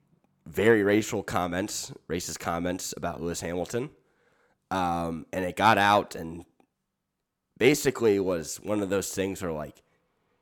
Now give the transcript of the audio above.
very racial comments, racist comments about Lewis Hamilton. Um, and it got out and basically was one of those things where, like,